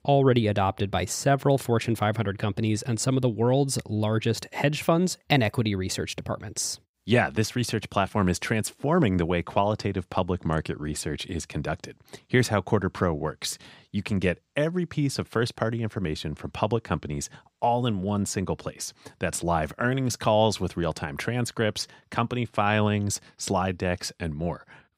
already adopted by several fortune 500 companies and some of the world's largest hedge funds and equity research departments yeah, this research platform is transforming the way qualitative public market research is conducted. Here's how QuarterPro works you can get every piece of first party information from public companies all in one single place. That's live earnings calls with real time transcripts, company filings, slide decks, and more.